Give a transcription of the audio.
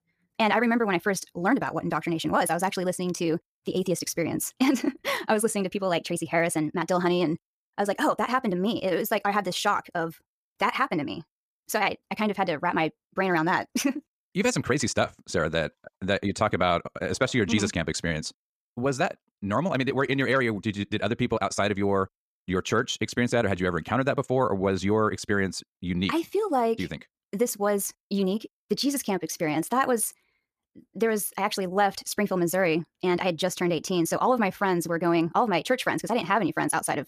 and I remember when I first learned about what indoctrination was, I was actually listening to the atheist experience, and I was listening to people like Tracy Harris and Matt Dillahunty, and I was like, "Oh, that happened to me." It was like I had this shock of that happened to me. So I, I kind of had to wrap my brain around that. You've had some crazy stuff, Sarah, that that you talk about, especially your mm-hmm. Jesus camp experience. Was that? Normal. I mean, were in your area? Did did other people outside of your your church experience that, or had you ever encountered that before, or was your experience unique? I feel like. Do you think this was unique? The Jesus Camp experience that was there was. I actually left Springfield, Missouri, and I had just turned eighteen, so all of my friends were going, all of my church friends, because I didn't have any friends outside of